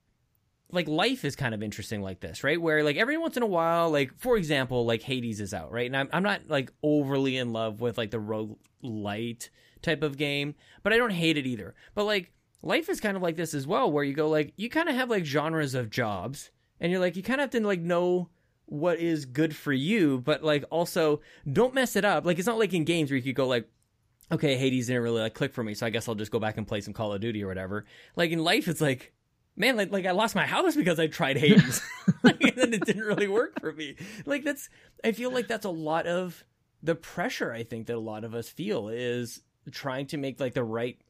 like, life is kind of interesting, like this, right? Where like, every once in a while, like, for example, like Hades is out, right? And I'm, I'm not like overly in love with like the rogue light type of game, but I don't hate it either. But like, life is kind of like this as well where you go like you kind of have like genres of jobs and you're like you kind of have to like know what is good for you but like also don't mess it up like it's not like in games where you could go like okay hades didn't really like click for me so i guess i'll just go back and play some call of duty or whatever like in life it's like man like, like i lost my house because i tried hades like, and then it didn't really work for me like that's i feel like that's a lot of the pressure i think that a lot of us feel is trying to make like the right